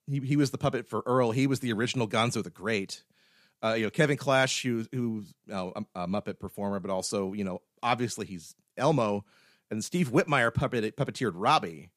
um he he was the puppet for earl he was the original gonzo the great uh you know kevin clash who, who's you who's know, a, a muppet performer but also you know obviously he's elmo and steve whitmire puppet puppeteered robbie